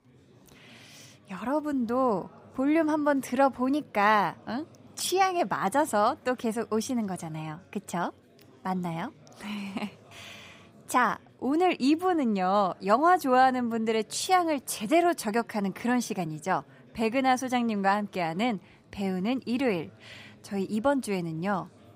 여러분도 볼륨 한번 들어보니까 응? 어? 취향에 맞아서 또 계속 오시는 거잖아요. 그쵸? 맞나요? 자, 오늘 이분은요 영화 좋아하는 분들의 취향을 제대로 저격하는 그런 시간이죠. 백은아 소장님과 함께하는. 배우는 일요일. 저희 이번 주에는요,